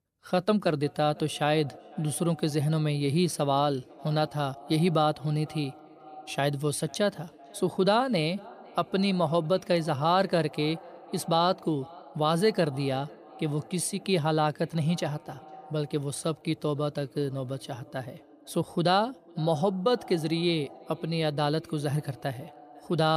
ختم کر دیتا تو شاید دوسروں کے ذہنوں میں یہی سوال ہونا تھا یہی بات ہونی تھی شاید وہ سچا تھا سو so خدا نے اپنی محبت کا اظہار کر کے اس بات کو واضح کر دیا کہ وہ کسی کی ہلاکت نہیں چاہتا بلکہ وہ سب کی توبہ تک نوبت چاہتا ہے سو so خدا محبت کے ذریعے اپنی عدالت کو ظہر کرتا ہے خدا